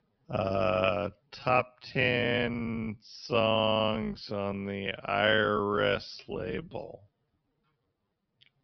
uh, top 10 songs on the IRS label.